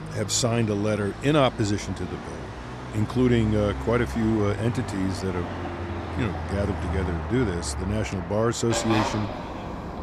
have signed a letter in opposition to the bill, including uh, quite a few uh, entities that have you know gathered together to do this. The National Bar Association.